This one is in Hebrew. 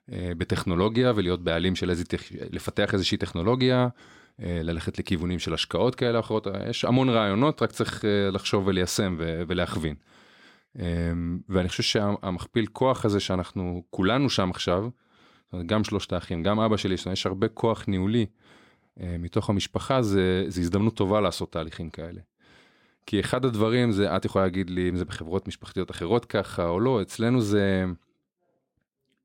בטכנולוגיה ולהיות בעלים של איזה תכ.. לפתח איזושהי טכנולוגיה ללכת לכיוונים של השקעות כאלה אחרות יש המון רעיונות רק צריך לחשוב וליישם ולהכווין. ואני חושב שהמכפיל כוח הזה שאנחנו כולנו שם עכשיו זאת אומרת גם שלושת האחים גם אבא שלי יש הרבה כוח ניהולי מתוך המשפחה זה, זה הזדמנות טובה לעשות תהליכים כאלה. כי אחד הדברים זה את יכולה להגיד לי אם זה בחברות משפחתיות אחרות ככה או לא אצלנו זה.